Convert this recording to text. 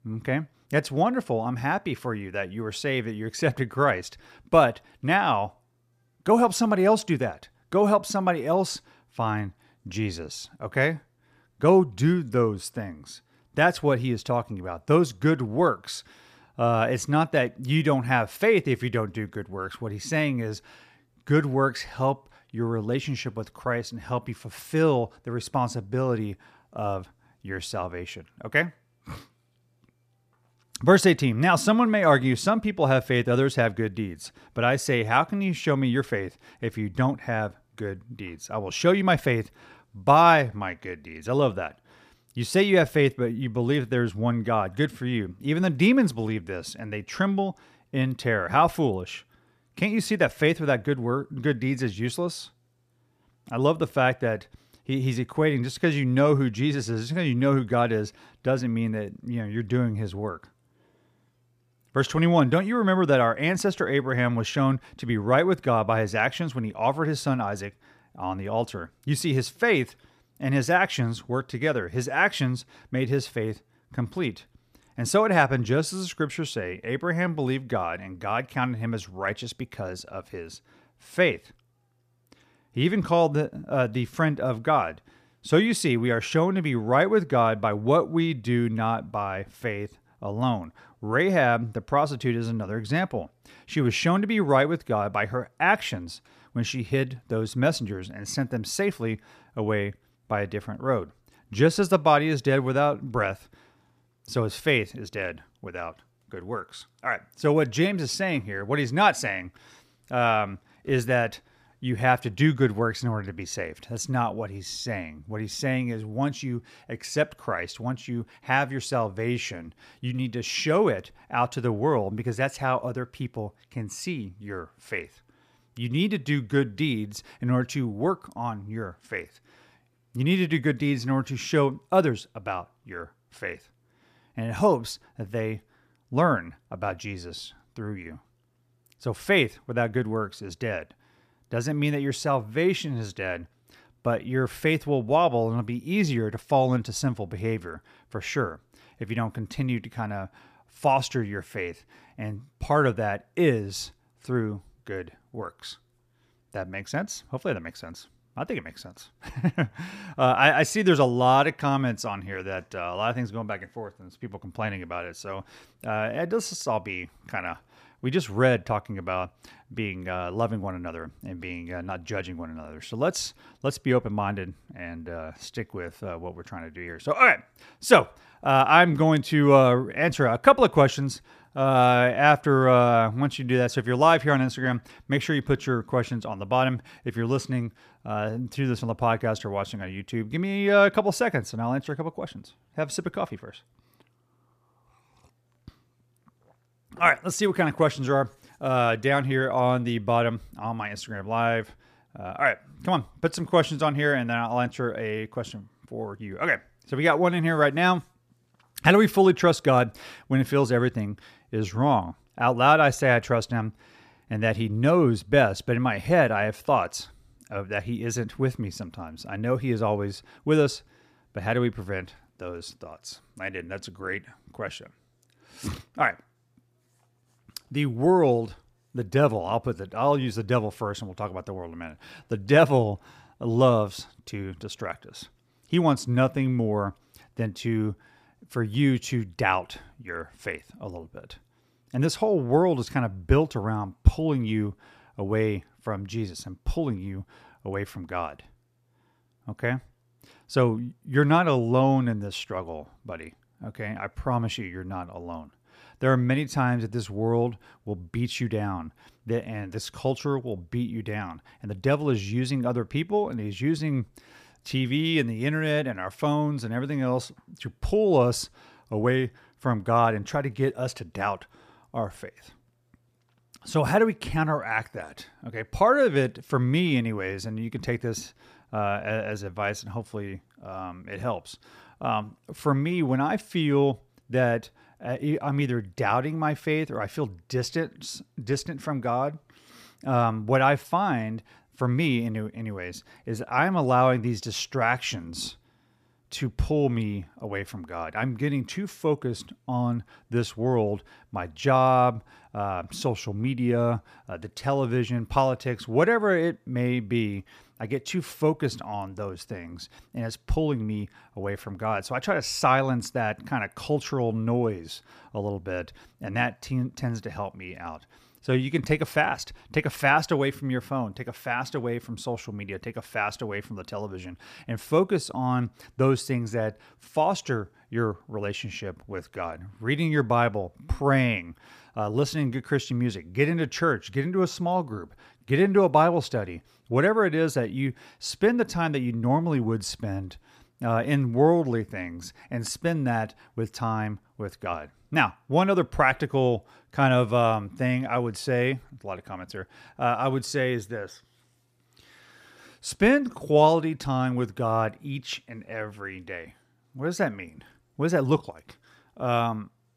Okay? That's wonderful. I'm happy for you that you were saved, that you accepted Christ. But now, go help somebody else do that. Go help somebody else find Jesus. Okay? Go do those things. That's what he is talking about, those good works. Uh, it's not that you don't have faith if you don't do good works. What he's saying is good works help your relationship with Christ and help you fulfill the responsibility of your salvation. Okay? Verse 18. Now, someone may argue some people have faith, others have good deeds. But I say, how can you show me your faith if you don't have good deeds? I will show you my faith by my good deeds. I love that. You say you have faith, but you believe that there's one God. Good for you. Even the demons believe this, and they tremble in terror. How foolish! Can't you see that faith without good work, good deeds, is useless? I love the fact that he, he's equating just because you know who Jesus is, just because you know who God is, doesn't mean that you know you're doing His work. Verse 21. Don't you remember that our ancestor Abraham was shown to be right with God by his actions when he offered his son Isaac on the altar? You see, his faith. And his actions worked together. His actions made his faith complete. And so it happened, just as the scriptures say Abraham believed God, and God counted him as righteous because of his faith. He even called the, uh, the friend of God. So you see, we are shown to be right with God by what we do, not by faith alone. Rahab, the prostitute, is another example. She was shown to be right with God by her actions when she hid those messengers and sent them safely away. By a different road. Just as the body is dead without breath, so his faith is dead without good works. All right, so what James is saying here, what he's not saying, um, is that you have to do good works in order to be saved. That's not what he's saying. What he's saying is once you accept Christ, once you have your salvation, you need to show it out to the world because that's how other people can see your faith. You need to do good deeds in order to work on your faith. You need to do good deeds in order to show others about your faith. And it hopes that they learn about Jesus through you. So, faith without good works is dead. Doesn't mean that your salvation is dead, but your faith will wobble and it'll be easier to fall into sinful behavior for sure if you don't continue to kind of foster your faith. And part of that is through good works. That makes sense? Hopefully, that makes sense. I think it makes sense. uh, I, I see there's a lot of comments on here that uh, a lot of things going back and forth, and there's people complaining about it. So uh, it does all be kind of. We just read talking about being uh, loving one another and being uh, not judging one another. So let's let's be open minded and uh, stick with uh, what we're trying to do here. So all right, so uh, I'm going to uh, answer a couple of questions uh after uh once you do that so if you're live here on instagram make sure you put your questions on the bottom if you're listening uh to this on the podcast or watching on youtube give me a couple of seconds and i'll answer a couple of questions have a sip of coffee first all right let's see what kind of questions there are uh, down here on the bottom on my instagram live uh, all right come on put some questions on here and then i'll answer a question for you okay so we got one in here right now how do we fully trust God when it feels everything is wrong? Out loud I say I trust him and that he knows best, but in my head I have thoughts of that he isn't with me sometimes. I know he is always with us, but how do we prevent those thoughts? I didn't. That's a great question. All right. The world, the devil, I'll put the I'll use the devil first and we'll talk about the world in a minute. The devil loves to distract us. He wants nothing more than to for you to doubt your faith a little bit, and this whole world is kind of built around pulling you away from Jesus and pulling you away from God. Okay, so you're not alone in this struggle, buddy. Okay, I promise you, you're not alone. There are many times that this world will beat you down, and this culture will beat you down, and the devil is using other people and he's using tv and the internet and our phones and everything else to pull us away from god and try to get us to doubt our faith so how do we counteract that okay part of it for me anyways and you can take this uh, as advice and hopefully um, it helps um, for me when i feel that i'm either doubting my faith or i feel distance, distant from god um, what i find for me anyways is i am allowing these distractions to pull me away from god i'm getting too focused on this world my job uh, social media uh, the television politics whatever it may be i get too focused on those things and it's pulling me away from god so i try to silence that kind of cultural noise a little bit and that te- tends to help me out so, you can take a fast. Take a fast away from your phone. Take a fast away from social media. Take a fast away from the television and focus on those things that foster your relationship with God reading your Bible, praying, uh, listening to good Christian music, get into church, get into a small group, get into a Bible study, whatever it is that you spend the time that you normally would spend. Uh, in worldly things and spend that with time with God. Now, one other practical kind of um, thing I would say, with a lot of comments here, uh, I would say is this spend quality time with God each and every day. What does that mean? What does that look like? Um,